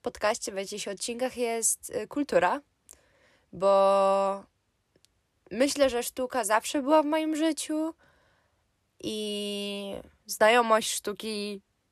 podcaście, w jakichś odcinkach, jest kultura. Bo myślę, że sztuka zawsze była w moim życiu i znajomość sztuki,